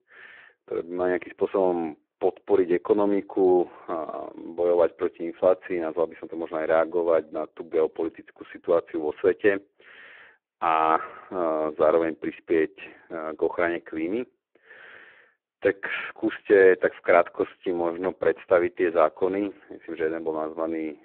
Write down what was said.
ktoré by mali nejakým spôsobom podporiť ekonomiku, a bojovať proti inflácii, nazval by som to možno aj reagovať na tú geopolitickú situáciu vo svete a, a zároveň prispieť a, k ochrane klímy. Tak skúste tak v krátkosti možno predstaviť tie zákony. Myslím, že jeden bol nazvaný